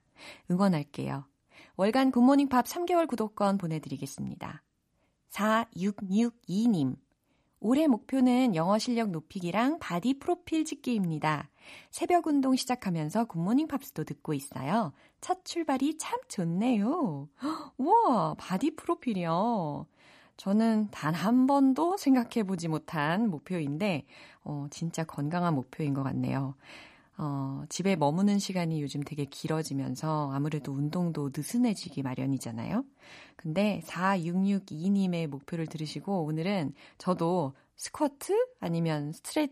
응원할게요. 월간 굿모닝팝 3개월 구독권 보내드리겠습니다. 4662님. 올해 목표는 영어 실력 높이기랑 바디 프로필 찍기입니다. 새벽 운동 시작하면서 굿모닝 팝스도 듣고 있어요. 첫 출발이 참 좋네요. 우와, 바디 프로필이요. 저는 단한 번도 생각해보지 못한 목표인데, 어, 진짜 건강한 목표인 것 같네요. 어~ 집에 머무는 시간이 요즘 되게 길어지면서 아무래도 운동도 느슨해지기 마련이잖아요. 근데 4662님의 목표를 들으시고 오늘은 저도 스쿼트 아니면